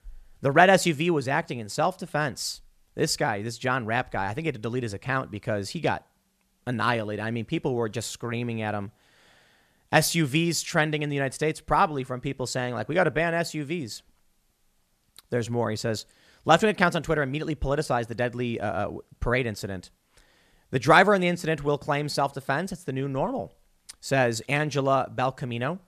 The red SUV was acting in self-defense. This guy, this John Rapp guy, I think he had to delete his account because he got annihilated. I mean, people were just screaming at him. SUVs trending in the United States probably from people saying like, we got to ban SUVs. There's more. He says left-wing accounts on Twitter immediately politicized the deadly uh, uh, parade incident the driver in the incident will claim self-defense it's the new normal says angela balcamino